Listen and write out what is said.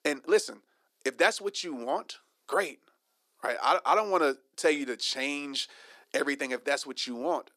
and listen, if that's what you want, great, right? I, I don't want to tell you to change everything if that's what you want.